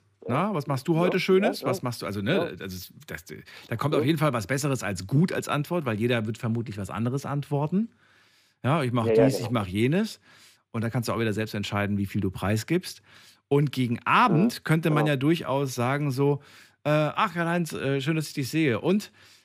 Ja. Na, was machst du heute Schönes? Ja, ja, ja. Was machst du? Also, ne, ja. das ist, das, das, da kommt ja. auf jeden Fall was Besseres als gut als Antwort, weil jeder wird vermutlich was anderes antworten. Ja, ich mach ja, dies, ja. ich mach jenes. Und da kannst du auch wieder selbst entscheiden, wie viel du preisgibst. Und gegen Abend ja, könnte man ja. ja durchaus sagen: so, äh, ach, Herr Heinz, schön, dass ich dich sehe. Und äh,